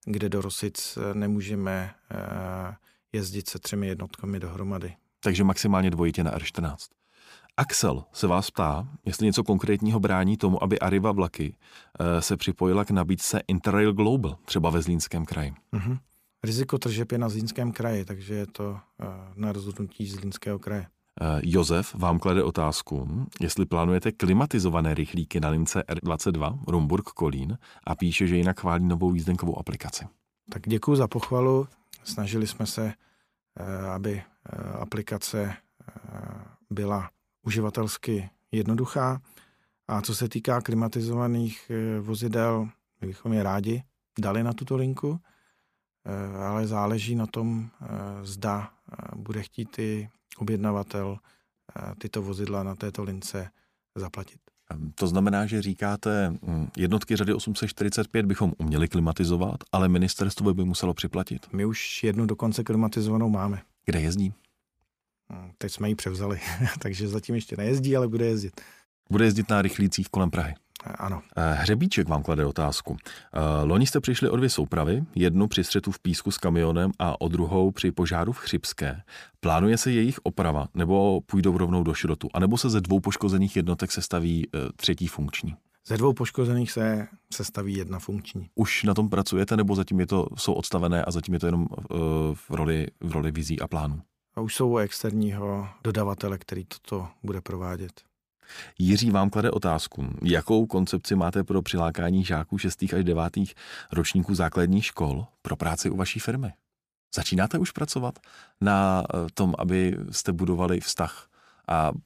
kde do Rosic nemůžeme jezdit se třemi jednotkami dohromady. Takže maximálně dvojitě na R14. Axel se vás ptá, jestli něco konkrétního brání tomu, aby Arriva vlaky se připojila k nabídce Interrail Global, třeba ve Zlínském kraji. Uh-huh. Riziko tržep je na Zlínském kraji, takže je to na rozhodnutí Zlínského kraje. Jozef vám klade otázku, jestli plánujete klimatizované rychlíky na lince R22 Rumburg-Kolín a píše, že jinak chválí novou jízdenkovou aplikaci. Tak děkuji za pochvalu. Snažili jsme se, aby aplikace byla uživatelsky jednoduchá. A co se týká klimatizovaných vozidel, bychom je rádi dali na tuto linku, ale záleží na tom, zda bude chtít i objednavatel tyto vozidla na této lince zaplatit. To znamená, že říkáte, jednotky řady 845 bychom uměli klimatizovat, ale ministerstvo by, by muselo připlatit. My už jednu dokonce klimatizovanou máme. Kde jezdí? Teď jsme ji převzali, takže zatím ještě nejezdí, ale bude jezdit. Bude jezdit na rychlících kolem Prahy? Ano. Hřebíček vám klade otázku. Loni jste přišli o dvě soupravy, jednu při střetu v písku s kamionem a o druhou při požáru v Chřipské. Plánuje se jejich oprava, nebo půjdou rovnou do šrotu, anebo se ze dvou poškozených jednotek sestaví třetí funkční? Ze dvou poškozených se staví jedna funkční. Už na tom pracujete, nebo zatím je to, jsou odstavené a zatím je to jenom v roli, v roli vizí a plánu? A už jsou u externího dodavatele, který toto bude provádět. Jiří vám klade otázku, jakou koncepci máte pro přilákání žáků 6. až 9. ročníků základních škol pro práci u vaší firmy? Začínáte už pracovat na tom, abyste budovali vztah a